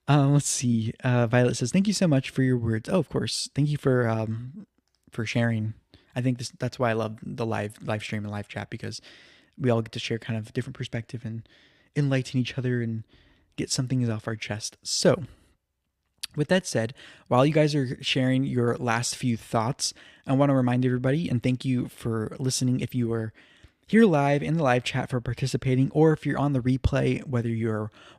Uh, let's see. Uh, Violet says, "Thank you so much for your words." Oh, of course. Thank you for um, for sharing. I think this, that's why I love the live live stream and live chat because we all get to share kind of different perspective and enlighten each other and get something off our chest. So, with that said, while you guys are sharing your last few thoughts, I want to remind everybody and thank you for listening. If you are here live in the live chat for participating, or if you're on the replay, whether you're